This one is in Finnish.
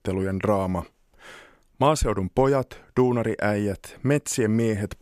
draama. Maaseudun pojat, duunariäijät, metsien miehet